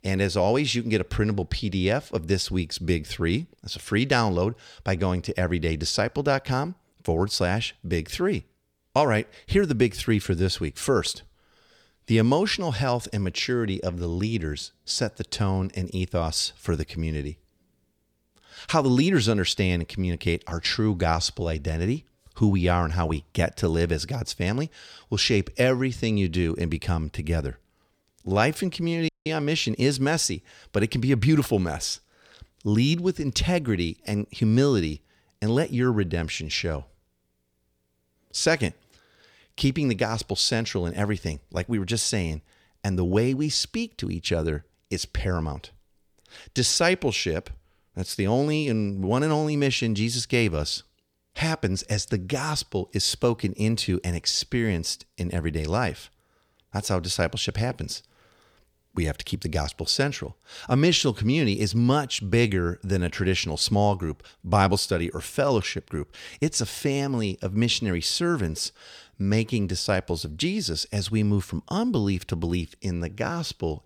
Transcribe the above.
and as always, you can get a printable PDF of this week's big three. that's a free download by going to everydaydisciple.com forward slash big three. All right, here are the big three for this week first. The emotional health and maturity of the leaders set the tone and ethos for the community. How the leaders understand and communicate our true gospel identity, who we are and how we get to live as God's family, will shape everything you do and become together. Life in community on mission is messy, but it can be a beautiful mess. Lead with integrity and humility and let your redemption show. Second, Keeping the gospel central in everything, like we were just saying, and the way we speak to each other is paramount. Discipleship, that's the only and one and only mission Jesus gave us, happens as the gospel is spoken into and experienced in everyday life. That's how discipleship happens. We have to keep the gospel central. A missional community is much bigger than a traditional small group, Bible study, or fellowship group. It's a family of missionary servants making disciples of Jesus as we move from unbelief to belief in the gospel